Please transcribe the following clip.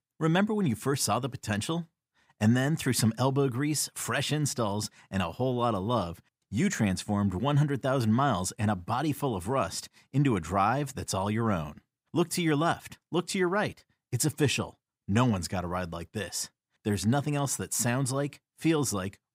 Remember when you first saw the potential? And then, through some elbow grease, fresh installs, and a whole lot of love, you transformed 100,000 miles and a body full of rust into a drive that's all your own. Look to your left, look to your right. It's official. No one's got a ride like this. There's nothing else that sounds like, feels like,